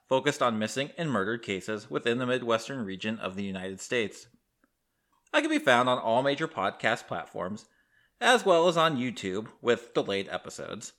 focused on missing and murdered cases within the Midwestern region of the United States. I can be found on all major podcast platforms, as well as on YouTube with delayed episodes.